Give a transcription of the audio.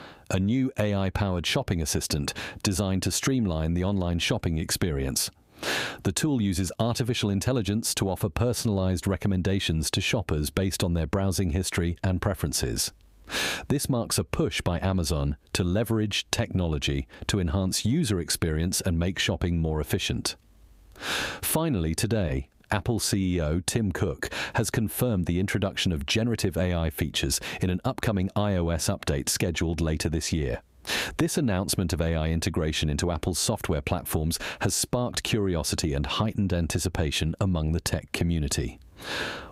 a new AI powered shopping assistant designed to streamline the online shopping experience. The tool uses artificial intelligence to offer personalized recommendations to shoppers based on their browsing history and preferences. This marks a push by Amazon to leverage technology to enhance user experience and make shopping more efficient. Finally, today, Apple CEO Tim Cook has confirmed the introduction of generative AI features in an upcoming iOS update scheduled later this year. This announcement of AI integration into Apple's software platforms has sparked curiosity and heightened anticipation among the tech community.